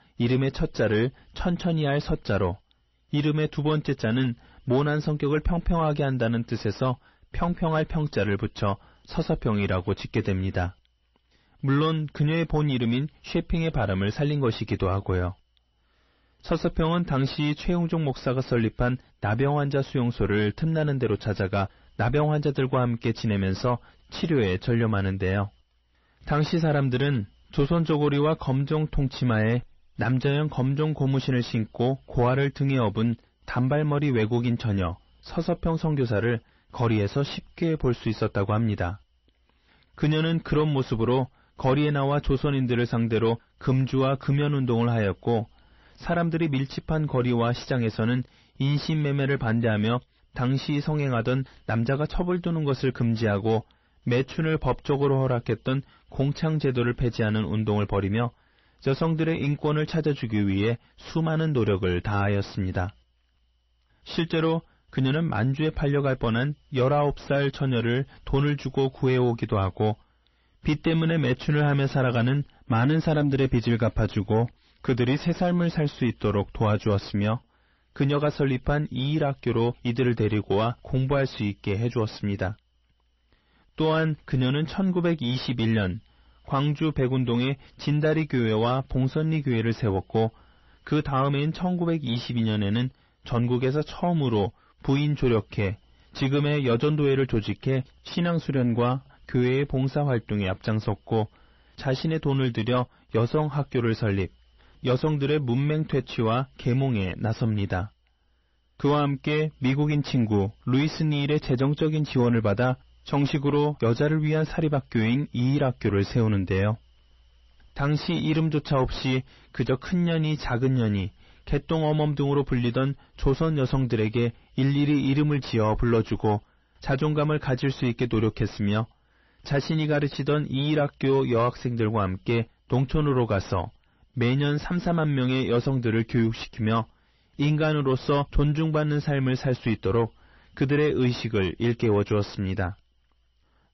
이름의 첫 자를 천천히 할석 자로 이름의 두 번째 자는 모난 성격을 평평하게 한다는 뜻에서 평평할 평자를 붙여 서서평이라고 짓게 됩니다. 물론 그녀의 본 이름인 셰핑의 발음을 살린 것이기도 하고요. 서서평은 당시 최용종 목사가 설립한 나병 환자 수용소를 틈나는 대로 찾아가 나병 환자들과 함께 지내면서 치료에 전념하는데요. 당시 사람들은 조선족 오리와 검정 통치마에 남자형 검정 고무신을 신고 고아를 등에 업은 단발머리 외국인 처녀 서서평 성교사를 거리에서 쉽게 볼수 있었다고 합니다. 그녀는 그런 모습으로 거리에 나와 조선인들을 상대로 금주와 금연 운동을 하였고 사람들이 밀집한 거리와 시장에서는 인신매매를 반대하며 당시 성행하던 남자가 처벌 두는 것을 금지하고 매춘을 법적으로 허락했던 공창제도를 폐지하는 운동을 벌이며, 여성들의 인권을 찾아주기 위해 수많은 노력을 다하였습니다. 실제로, 그녀는 만주에 팔려갈 뻔한 19살 처녀를 돈을 주고 구해오기도 하고, 빚 때문에 매춘을 하며 살아가는 많은 사람들의 빚을 갚아주고, 그들이 새 삶을 살수 있도록 도와주었으며, 그녀가 설립한 이일학교로 이들을 데리고 와 공부할 수 있게 해주었습니다. 또한 그녀는 1921년 광주 백운동에 진다리교회와 봉선리교회를 세웠고 그다음인 1922년에는 전국에서 처음으로 부인조력회, 지금의 여전도회를 조직해 신앙수련과 교회의 봉사활동에 앞장섰고 자신의 돈을 들여 여성학교를 설립, 여성들의 문맹 퇴치와 계몽에 나섭니다. 그와 함께 미국인 친구 루이스 니일의 재정적인 지원을 받아 정식으로 여자를 위한 사립학교인 이일학교를 세우는데요. 당시 이름조차 없이 그저 큰년이 작은년이 개똥어멈 등으로 불리던 조선 여성들에게 일일이 이름을 지어 불러주고 자존감을 가질 수 있게 노력했으며 자신이 가르치던 이일학교 여학생들과 함께 농촌으로 가서 매년 3, 4만 명의 여성들을 교육시키며 인간으로서 존중받는 삶을 살수 있도록 그들의 의식을 일깨워 주었습니다.